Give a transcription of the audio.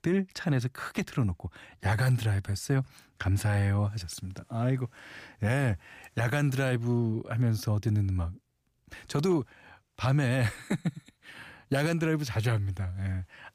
찬에서 크게 틀어놓고 야간 드라이브 했어요. 감사해요. 하셨습니다. 아이고, 예. 야간 드라이브 하면서 듣는 음악. 저도 밤에 야간 드라이브 자주 합니다. 예.